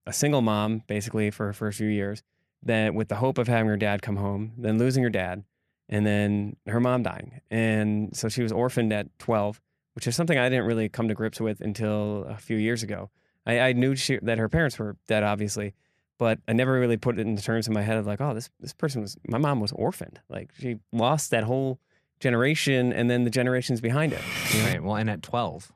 a single mom, basically, for a few years, then with the hope of having her dad come home, then losing her dad, and then her mom dying. And so she was orphaned at 12 which is something I didn't really come to grips with until a few years ago. I, I knew she, that her parents were dead, obviously, but I never really put it into terms in my head of like, oh, this, this person was, my mom was orphaned. Like she lost that whole generation and then the generations behind it. You know? Right, well, and at 12.